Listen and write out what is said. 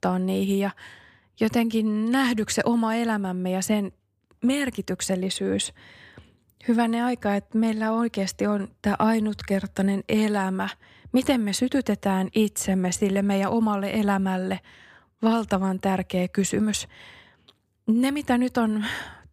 niihin. Ja jotenkin nähdykse oma elämämme ja sen merkityksellisyys. Hyvä ne aika, että meillä oikeasti on tämä ainutkertainen elämä. Miten me sytytetään itsemme sille meidän omalle elämälle? Valtavan tärkeä kysymys. Ne, mitä nyt on